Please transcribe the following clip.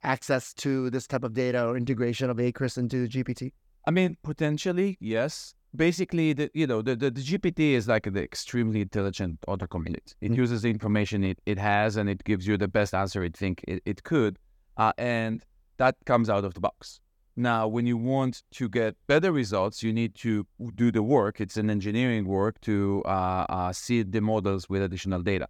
access to this type of data or integration of ACRIS into GPT? I mean, potentially, yes. Basically, the, you know, the, the, the GPT is like an extremely intelligent community. It mm-hmm. uses the information it, it has and it gives you the best answer it thinks it, it could. Uh, and that comes out of the box. Now, when you want to get better results, you need to do the work. It's an engineering work to uh, uh, see the models with additional data.